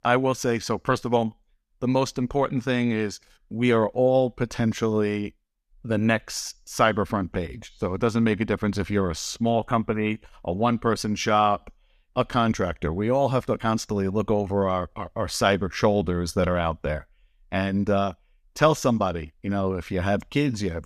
I will say so. First of all, the most important thing is we are all potentially... The next cyber front page. So it doesn't make a difference if you're a small company, a one-person shop, a contractor. We all have to constantly look over our our, our cyber shoulders that are out there, and uh, tell somebody. You know, if you have kids, you